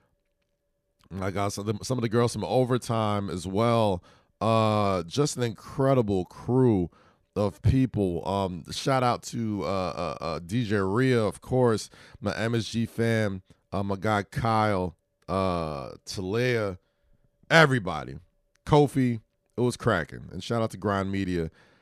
I got some of the, some of the girls from overtime as well. Uh, just an incredible crew of people. Um, shout out to uh uh, uh DJ Rhea, of course my MSG fam. Um, my guy Kyle, uh Talia, everybody, Kofi, it was cracking. And shout out to Grind Media